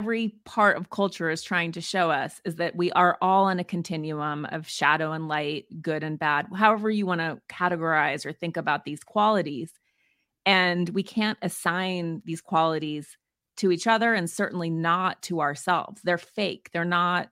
part of culture is trying to show us is that we are all in a continuum of shadow and light, good and bad, however you want to categorize or think about these qualities. And we can't assign these qualities to each other and certainly not to ourselves. They're fake, they're not